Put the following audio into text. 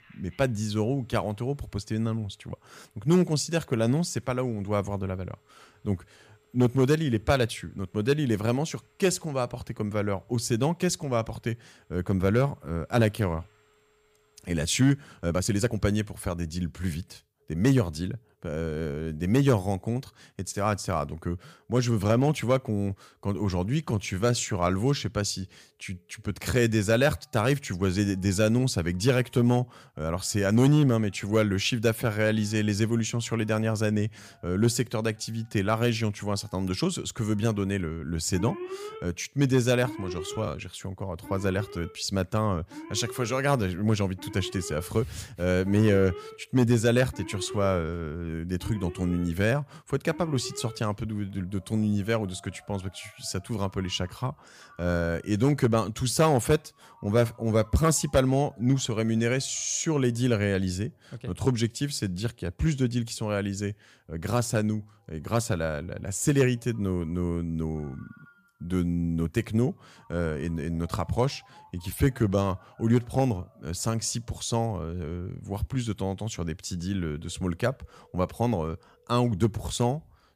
mais pas de 10 euros ou 40 euros pour poster une annonce, tu vois. Donc nous, on considère que l'annonce, ce n'est pas là où on doit avoir de la valeur. Donc notre modèle, il n'est pas là-dessus. Notre modèle, il est vraiment sur qu'est-ce qu'on va apporter comme valeur au cédant, qu'est-ce qu'on va apporter euh, comme valeur euh, à l'acquéreur. Et là-dessus, euh, bah, c'est les accompagner pour faire des deals plus vite les meilleurs deals euh, des meilleures rencontres, etc. etc. Donc euh, moi, je veux vraiment, tu vois, qu'on, quand, aujourd'hui, quand tu vas sur Alvo, je ne sais pas si tu, tu peux te créer des alertes, tu arrives, tu vois des, des annonces avec directement, euh, alors c'est anonyme, hein, mais tu vois le chiffre d'affaires réalisé, les évolutions sur les dernières années, euh, le secteur d'activité, la région, tu vois un certain nombre de choses, ce que veut bien donner le sédant. Euh, tu te mets des alertes, moi je reçois, j'ai reçu encore trois alertes depuis ce matin, euh, à chaque fois que je regarde, moi j'ai envie de tout acheter, c'est affreux, euh, mais euh, tu te mets des alertes et tu reçois... Euh, des, des trucs dans ton univers. faut être capable aussi de sortir un peu de, de, de ton univers ou de ce que tu penses, bah, que tu, ça t'ouvre un peu les chakras. Euh, et donc, ben tout ça, en fait, on va, on va principalement, nous, se rémunérer sur les deals réalisés. Okay. Notre objectif, c'est de dire qu'il y a plus de deals qui sont réalisés euh, grâce à nous et grâce à la, la, la célérité de nos... nos, nos de nos technos euh, et de notre approche et qui fait que ben, au lieu de prendre 5 6 euh, voire plus de temps en temps sur des petits deals de small cap, on va prendre 1 ou 2 sur